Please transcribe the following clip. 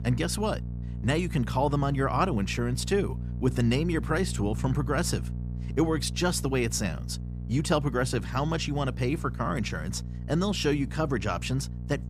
And guess what? Now you can call them on your auto insurance too with the Name Your Price tool from Progressive. It works just the way it sounds. You tell Progressive how much you want to pay for car insurance, and they'll show you coverage options that